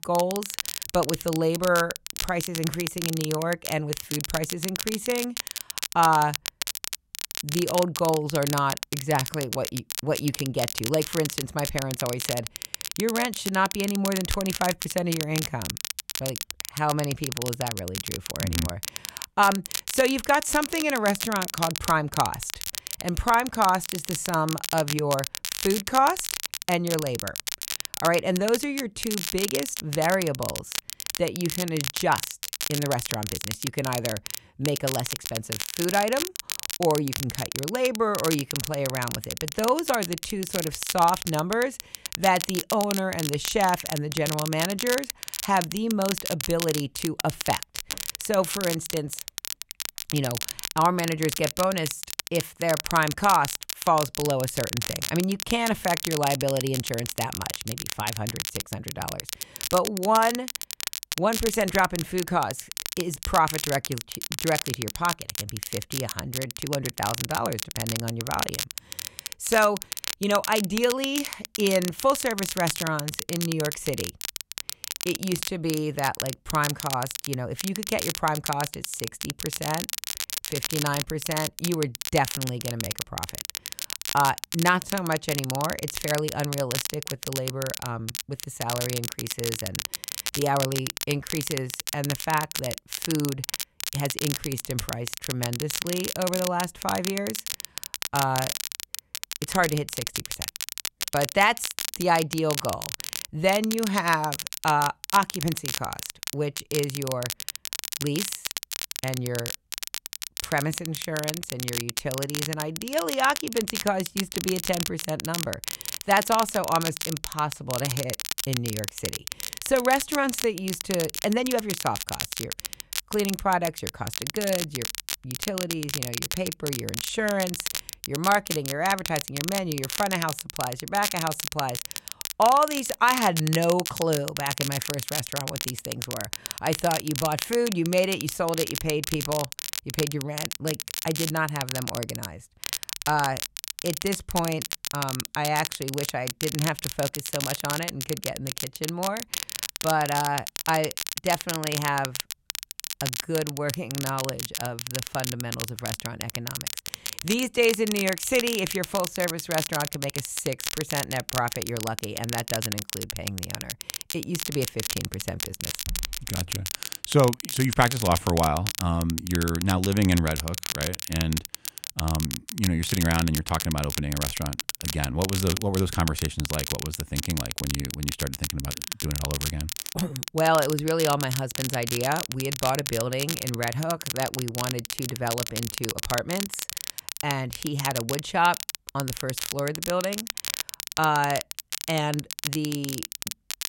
goals, but with the labor prices increasing in New York and with food prices increasing, uh, the old goals are not exactly what you what you can get to. Like for instance, my parents always said. Your rent should not be any more than 25% of your income. Like, how many people is that really true for mm-hmm. anymore? Um, so, you've got something in a restaurant called prime cost. And prime cost is the sum of your food cost and your labor. All right. And those are your two biggest variables that you can adjust in the restaurant business. You can either make a less expensive food item. Or you can cut your labor, or you can play around with it. But those are the two sort of soft numbers that the owner and the chef and the general managers have the most ability to affect. So, for instance, you know, our managers get bonused if their prime cost falls below a certain thing. I mean, you can not affect your liability insurance that much, maybe $500, $600. But one 1% drop in food costs. Is profit direct, directly to your pocket? It can be fifty, a hundred, two hundred thousand dollars, depending on your volume. So, you know, ideally, in full service restaurants in New York City, it used to be that like prime cost. You know, if you could get your prime cost at sixty percent, fifty nine percent, you were definitely going to make a profit. Uh, not so much anymore. It's fairly unrealistic with the labor, um, with the salary increases and. The hourly increases and the fact that food has increased in price tremendously over the last five years, uh, it's hard to hit 60%. But that's the ideal goal. Then you have uh, occupancy cost, which is your lease and your premise insurance and your utilities. And ideally, occupancy cost used to be a 10% number. That's also almost impossible to hit in new york city so restaurants that used to and then you have your soft costs your cleaning products your cost of goods your utilities you know your paper your insurance your marketing your advertising your menu your front of house supplies your back of house supplies all these i had no clue back in my first restaurant what these things were i thought you bought food you made it you sold it you paid people you paid your rent like i did not have them organized uh, at this point um, I actually wish I didn't have to focus so much on it and could get in the kitchen more, but uh, I definitely have a good working knowledge of the fundamentals of restaurant economics. These days in New York City, if your full service restaurant can make a six percent net profit, you're lucky, and that doesn't include paying the owner. It used to be a fifteen percent business. Gotcha. So, so you've practiced law for a while. Um, you're now living in Red Hook, right? And um, you know you're sitting around and you're talking about opening a restaurant. Again, what was the what were those conversations like? What was the thinking like when you when you started thinking about doing it all over again? Well, it was really all my husband's idea. We had bought a building in Red Hook that we wanted to develop into apartments, and he had a wood shop on the first floor of the building. Uh, and the